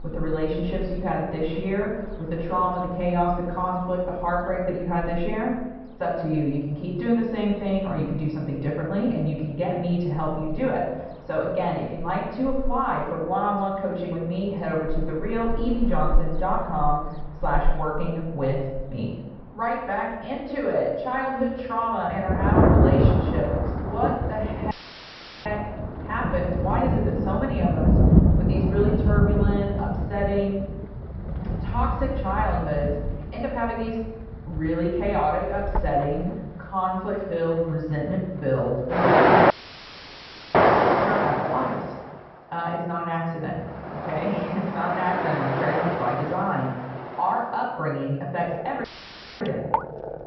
With the relationships you've had this year, with the trauma, the chaos, the conflict, the heartbreak that you've had this year, it's up to you. You can keep doing the same thing or you can do something differently, and you can get me to help you do it. So again, if you'd like to apply for one-on-one coaching with me, head over to the real johnson.com slash working with me. Right back into it. Childhood trauma and our adult relationships. What the heck? Happens, why is it that so many of us with these really turbulent, upsetting, toxic childhoods end up having these really chaotic, upsetting, conflict filled, resentment filled relationships in our adult lives? Uh, it's not an accident, okay? It's not an accident, it's very much by design. Our upbringing affects everything.